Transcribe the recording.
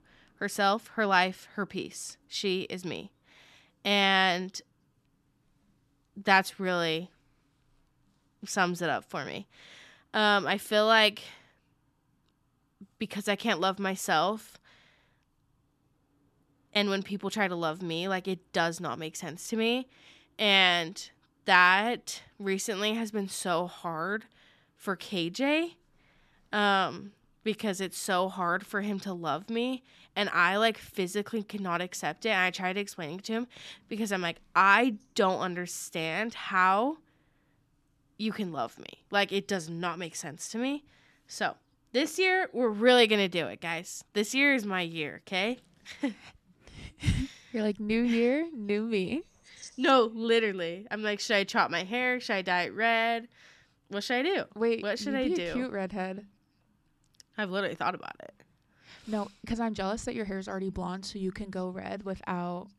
herself, her life, her peace. She is me. And that's really sums it up for me., um, I feel like, because I can't love myself. And when people try to love me, like it does not make sense to me. And that recently has been so hard for KJ um because it's so hard for him to love me and I like physically cannot accept it. And I tried to explain to him because I'm like I don't understand how you can love me. Like it does not make sense to me. So this year we're really going to do it guys this year is my year okay you're like new year new me no literally i'm like should i chop my hair should i dye it red what should i do wait what should you'd i be do a cute redhead i've literally thought about it no because i'm jealous that your hair is already blonde so you can go red without